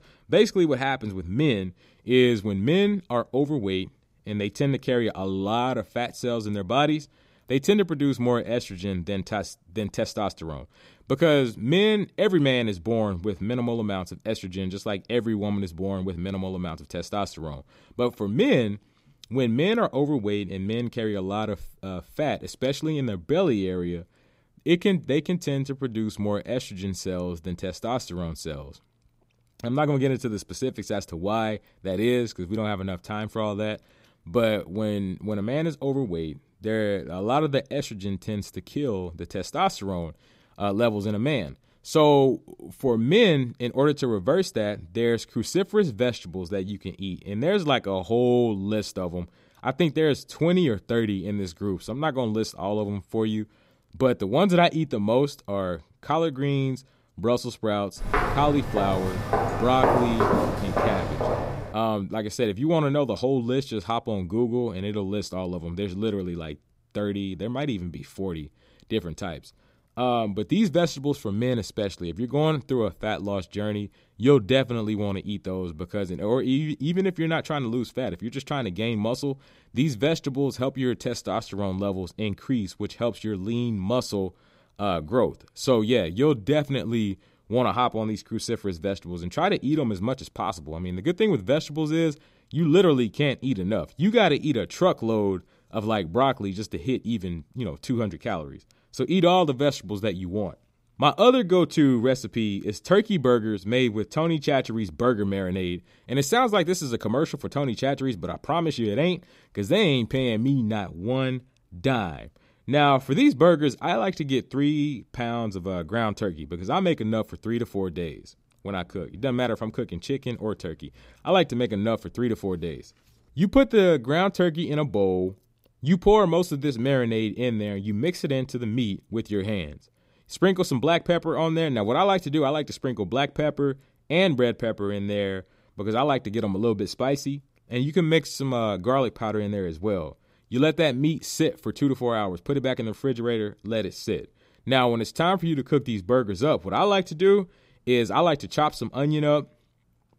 basically what happens with men is when men are overweight, and they tend to carry a lot of fat cells in their bodies. They tend to produce more estrogen than, tes- than testosterone. Because men, every man is born with minimal amounts of estrogen, just like every woman is born with minimal amounts of testosterone. But for men, when men are overweight and men carry a lot of uh, fat, especially in their belly area, it can they can tend to produce more estrogen cells than testosterone cells. I'm not going to get into the specifics as to why that is, because we don't have enough time for all that. But when when a man is overweight, there, a lot of the estrogen tends to kill the testosterone uh, levels in a man. So for men, in order to reverse that, there's cruciferous vegetables that you can eat, and there's like a whole list of them. I think there's 20 or 30 in this group. So I'm not gonna list all of them for you, but the ones that I eat the most are collard greens, Brussels sprouts, cauliflower, broccoli, and cabbage. Um, like I said, if you want to know the whole list, just hop on Google and it'll list all of them. There's literally like 30, there might even be 40 different types. Um, but these vegetables for men, especially if you're going through a fat loss journey, you'll definitely want to eat those because, or e- even if you're not trying to lose fat, if you're just trying to gain muscle, these vegetables help your testosterone levels increase, which helps your lean muscle, uh, growth. So yeah, you'll definitely want to hop on these cruciferous vegetables and try to eat them as much as possible. I mean, the good thing with vegetables is you literally can't eat enough. You got to eat a truckload of like broccoli just to hit even, you know, 200 calories. So eat all the vegetables that you want. My other go-to recipe is turkey burgers made with Tony Chachere's burger marinade. And it sounds like this is a commercial for Tony Chachere's, but I promise you it ain't cuz they ain't paying me not one dime. Now, for these burgers, I like to get three pounds of uh, ground turkey because I make enough for three to four days when I cook. It doesn't matter if I'm cooking chicken or turkey. I like to make enough for three to four days. You put the ground turkey in a bowl. You pour most of this marinade in there. You mix it into the meat with your hands. Sprinkle some black pepper on there. Now, what I like to do, I like to sprinkle black pepper and red pepper in there because I like to get them a little bit spicy. And you can mix some uh, garlic powder in there as well you let that meat sit for two to four hours put it back in the refrigerator let it sit now when it's time for you to cook these burgers up what i like to do is i like to chop some onion up